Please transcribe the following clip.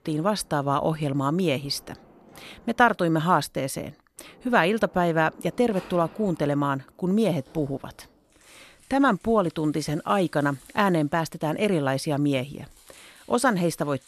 vastaavaa ohjelmaa miehistä. Me tartuimme haasteeseen. Hyvää iltapäivää ja tervetuloa kuuntelemaan, kun miehet puhuvat. Tämän puolituntisen aikana ääneen päästetään erilaisia miehiä. Osan heistä voit